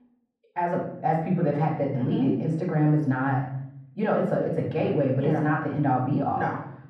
As a as people that've had that deleted, mm-hmm. Instagram is not, you know, it's a it's a gateway, but yeah. it's not the end all be all. No.